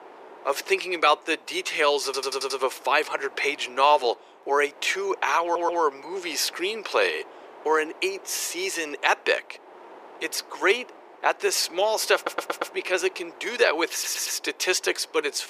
of thinking about the details of a 500 page novel or a two hour movie screenplay or an eight season epic. It's great at the small stuff because it can do that with statistics, but it's